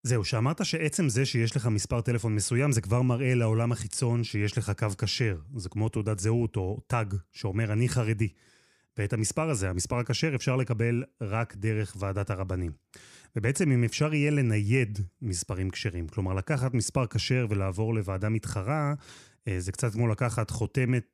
זהו, שאמרת שעצם זה שיש לך מספר טלפון מסוים, זה כבר מראה לעולם החיצון שיש לך קו כשר. זה כמו תעודת זהות או תג שאומר, אני חרדי. ואת המספר הזה, המספר הכשר, אפשר לקבל רק דרך ועדת הרבנים. ובעצם, אם אפשר יהיה לנייד מספרים כשרים, כלומר, לקחת מספר כשר ולעבור לוועדה מתחרה... זה קצת כמו לקחת חותמת